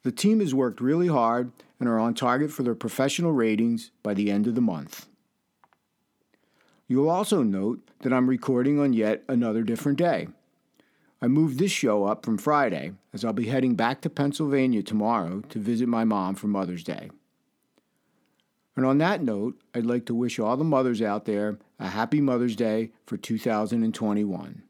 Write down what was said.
The team has worked really hard and are on target for their professional ratings by the end of the month. You'll also note that I'm recording on yet another different day. I moved this show up from Friday, as I'll be heading back to Pennsylvania tomorrow to visit my mom for Mother's Day. And on that note, I'd like to wish all the mothers out there a happy Mother's Day for 2021.